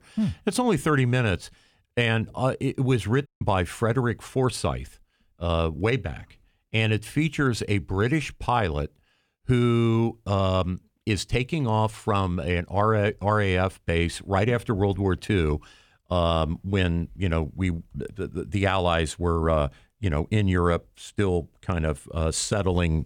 Hmm. It's only thirty minutes, and uh, it was written by Frederick Forsyth uh, way back, and it features a British pilot who. Um, is taking off from an RAF base right after World War II, um, when you know we the, the Allies were uh, you know in Europe still kind of uh, settling